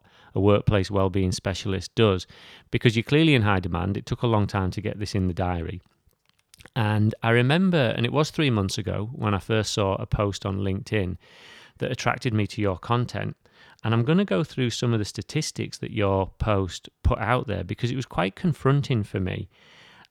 a workplace well-being specialist does because you're clearly in high demand it took a long time to get this in the diary and i remember and it was three months ago when i first saw a post on linkedin that attracted me to your content and i'm going to go through some of the statistics that your post put out there because it was quite confronting for me